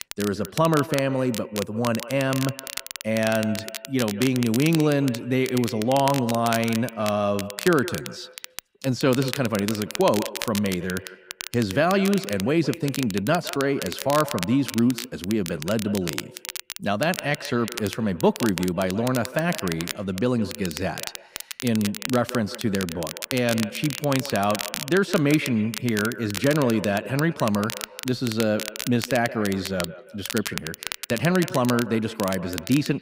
There was a plumber family, but with one M. And, you know, being New England, they, it was a long line of Puritans. And so this is kind of funny. This is a quote from Mather His values and ways of thinking did not stray as far from these roots as we have been led to believe. Now, that excerpt is from a book review by Lorna Thackeray of the Billings Gazette. In reference to their book, and she points out their summation here is generally that Henry Plummer. This is a uh, Miss Thackeray's uh, description here that Henry Plummer they describe as a decent,